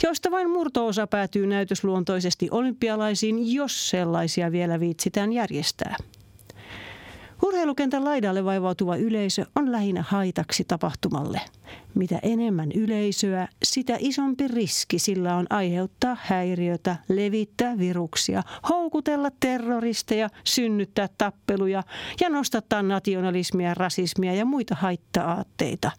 joista vain murtoosa päätyy näytösluontoisesti olympialaisiin, jos sellaisia vielä viitsitään järjestää. Urheilukentän laidalle vaivautuva yleisö on lähinnä haitaksi tapahtumalle. Mitä enemmän yleisöä, sitä isompi riski sillä on aiheuttaa häiriötä, levittää viruksia, houkutella terroristeja, synnyttää tappeluja ja nostattaa nationalismia, rasismia ja muita haittaaatteita.